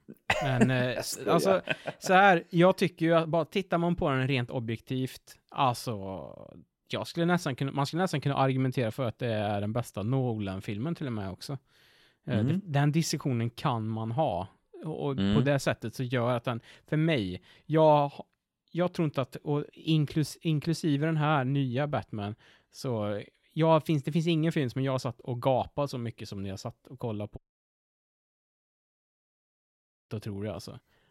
Men uh, alltså, så här, jag tycker ju att bara tittar man på den rent objektivt, alltså, jag skulle nästan kunna, man skulle nästan kunna argumentera för att det är den bästa Nolan-filmen till och med också. Mm. Uh, det, den diskussionen kan man ha. Och, och mm. på det sättet så gör att den, för mig, jag, jag tror inte att, och inklus, inklusive den här nya Batman, så, jag finns, det finns ingen finns som jag har satt och gapat så mycket som ni har satt och kollat på helt otrolig alltså.